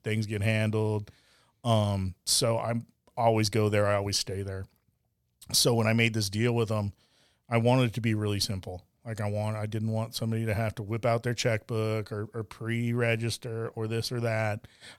Things get handled. Um, so i always go there. I always stay there. So when I made this deal with them, I wanted it to be really simple. Like I want, I didn't want somebody to have to whip out their checkbook or, or pre register or this or that.